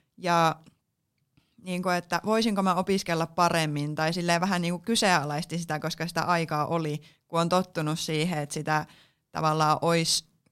Ja niinku, että voisinko mä opiskella paremmin? Tai silleen vähän niinku kyseenalaisti sitä, koska sitä aikaa oli, kun on tottunut siihen, että sitä tavallaan olisi